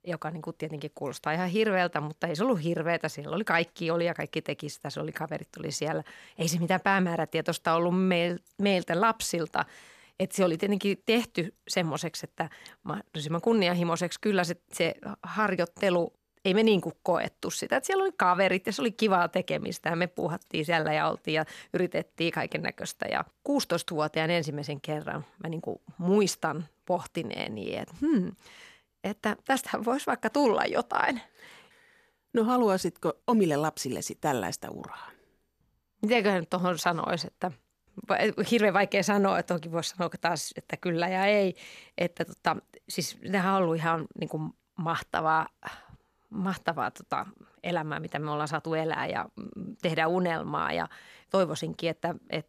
joka niin kuin tietenkin kuulostaa ihan hirveältä, mutta ei se ollut hirveätä. Siellä oli kaikki oli ja kaikki teki sitä, se oli kaverit tuli siellä. Ei se mitään päämäärätietoista ollut meiltä lapsilta. että se oli tietenkin tehty semmoiseksi, että mä, mä kyllä se, se harjoittelu ei me niin kuin koettu sitä. Että siellä oli kaverit ja se oli kivaa tekemistä ja me puhattiin siellä ja oltiin ja yritettiin kaiken näköistä. Ja 16-vuotiaan ensimmäisen kerran mä niin kuin muistan pohtineeni, että, hmm, että voisi vaikka tulla jotain. No haluaisitko omille lapsillesi tällaista uraa? Mitenköhän nyt tuohon sanoisi, että hirveän vaikea sanoa, että toki voisi sanoa taas, että kyllä ja ei. Että tota, siis on ollut ihan niin kuin mahtavaa Mahtavaa tuota elämää, mitä me ollaan saatu elää ja tehdä unelmaa. ja Toivoisinkin, että,